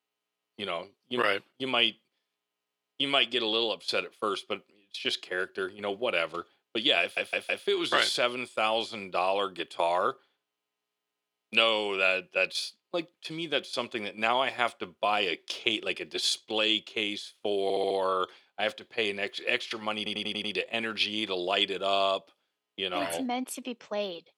you know you, right. m- you might you might get a little upset at first but it's just character you know whatever but yeah if it was right. a $7000 guitar no that that's like to me that's something that now i have to buy a kate ca- like a display case for i have to pay an ex- extra money to energy to light it up you know it's meant to be played